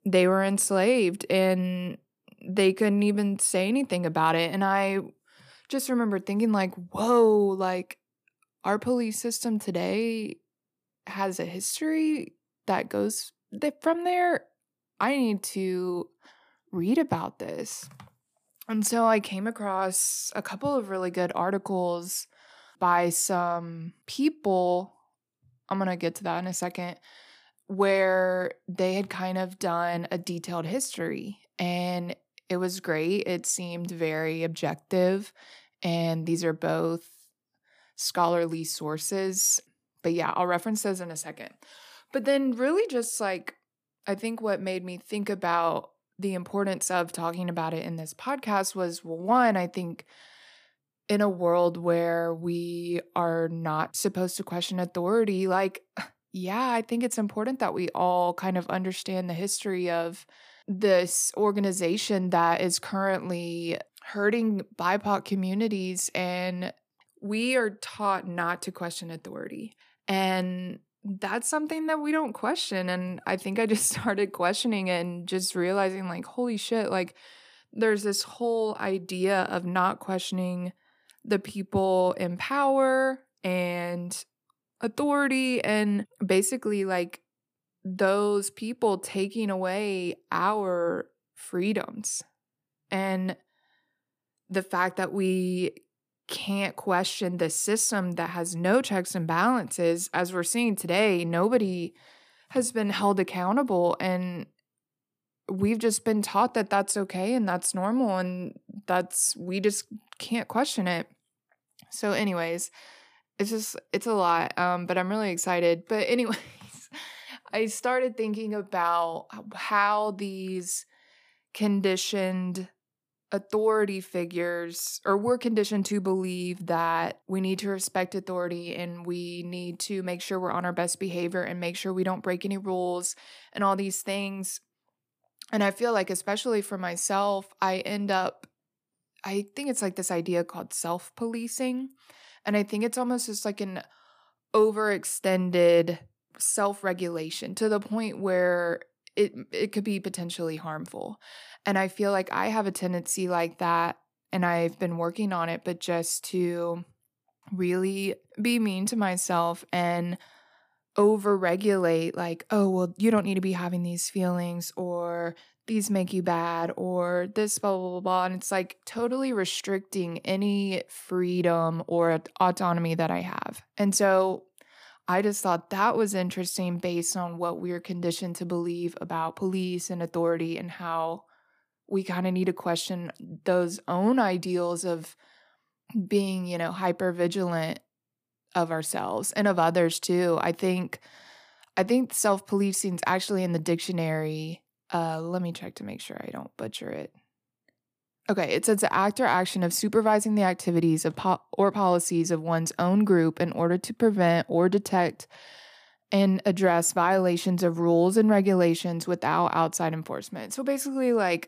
they were enslaved and they couldn't even say anything about it. And I just remember thinking like, whoa, like our police system today has a history that goes th- from there. I need to read about this. And so I came across a couple of really good articles. By some people, I'm gonna get to that in a second, where they had kind of done a detailed history and it was great. It seemed very objective. And these are both scholarly sources. But yeah, I'll reference those in a second. But then, really, just like I think what made me think about the importance of talking about it in this podcast was well, one, I think in a world where we are not supposed to question authority like yeah i think it's important that we all kind of understand the history of this organization that is currently hurting bipoc communities and we are taught not to question authority and that's something that we don't question and i think i just started questioning and just realizing like holy shit like there's this whole idea of not questioning the people in power and authority and basically like those people taking away our freedoms and the fact that we can't question the system that has no checks and balances as we're seeing today nobody has been held accountable and We've just been taught that that's okay and that's normal and that's we just can't question it. So, anyways, it's just it's a lot. um, But I'm really excited. But anyways, I started thinking about how these conditioned authority figures, or we're conditioned to believe that we need to respect authority and we need to make sure we're on our best behavior and make sure we don't break any rules and all these things. And I feel like especially for myself, I end up, I think it's like this idea called self-policing. And I think it's almost just like an overextended self-regulation to the point where it it could be potentially harmful. And I feel like I have a tendency like that, and I've been working on it, but just to really be mean to myself and Overregulate, like, oh well, you don't need to be having these feelings, or these make you bad, or this blah blah blah, and it's like totally restricting any freedom or autonomy that I have. And so, I just thought that was interesting, based on what we are conditioned to believe about police and authority, and how we kind of need to question those own ideals of being, you know, hyper vigilant. Of ourselves and of others too. I think, I think self policing is actually in the dictionary. Uh, let me check to make sure I don't butcher it. Okay, it says the act or action of supervising the activities of po- or policies of one's own group in order to prevent or detect and address violations of rules and regulations without outside enforcement. So basically, like,